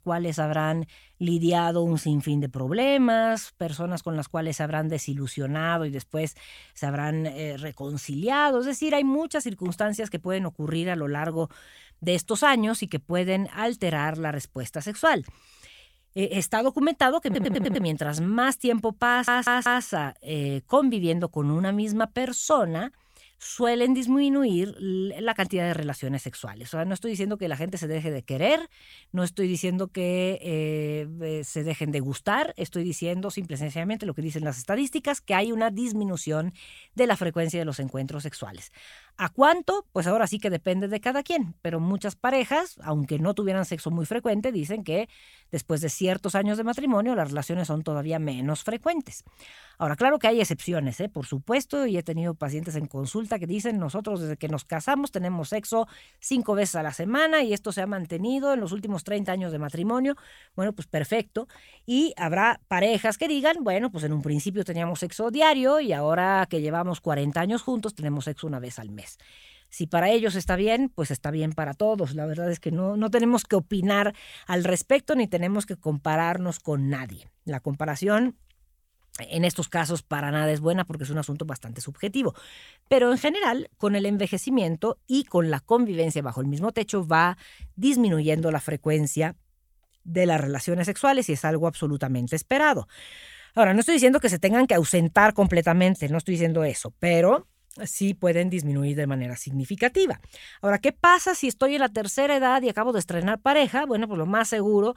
cuales habrán lidiado un sinfín de problemas, personas con las cuales se habrán desilusionado y después se habrán eh, reconciliado. Es decir, hay muchas circunstancias que pueden ocurrir a lo largo de estos años y que pueden alterar la respuesta sexual. Está documentado que mientras más tiempo pasa eh, conviviendo con una misma persona, Suelen disminuir la cantidad de relaciones sexuales. O sea, no estoy diciendo que la gente se deje de querer, no estoy diciendo que eh, se dejen de gustar, estoy diciendo simple y sencillamente lo que dicen las estadísticas, que hay una disminución de la frecuencia de los encuentros sexuales. ¿A cuánto? Pues ahora sí que depende de cada quien, pero muchas parejas, aunque no tuvieran sexo muy frecuente, dicen que después de ciertos años de matrimonio las relaciones son todavía menos frecuentes. Ahora, claro que hay excepciones, ¿eh? por supuesto, y he tenido pacientes en consulta que dicen, nosotros desde que nos casamos tenemos sexo cinco veces a la semana y esto se ha mantenido en los últimos 30 años de matrimonio. Bueno, pues perfecto, y habrá parejas que digan, bueno, pues en un principio teníamos sexo diario y ahora que llevamos 40 años juntos tenemos sexo una vez al mes. Si para ellos está bien, pues está bien para todos. La verdad es que no no tenemos que opinar al respecto ni tenemos que compararnos con nadie. La comparación en estos casos para nada es buena porque es un asunto bastante subjetivo, pero en general con el envejecimiento y con la convivencia bajo el mismo techo va disminuyendo la frecuencia de las relaciones sexuales y es algo absolutamente esperado. Ahora, no estoy diciendo que se tengan que ausentar completamente, no estoy diciendo eso, pero sí pueden disminuir de manera significativa. Ahora, ¿qué pasa si estoy en la tercera edad y acabo de estrenar pareja? Bueno, pues lo más seguro